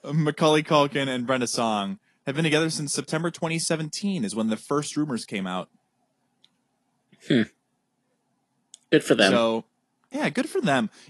Macaulay Culkin and Brenda Song have been together since September 2017. Is when the first rumors came out. Hmm. Good for them. So, yeah, good for them.